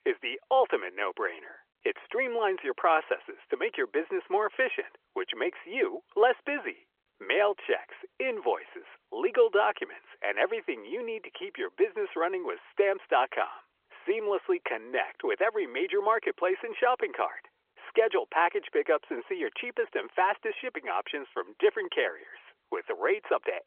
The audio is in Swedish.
is the ultimate no brainer. It streamlines your processes to make your business more efficient, which makes you less busy. Mail checks, invoices, legal documents, and everything you need to keep your business running with Stamps.com seamlessly connect with every major marketplace and shopping cart. Schedule package pickups and see your cheapest and fastest shipping options from different carriers with rates up to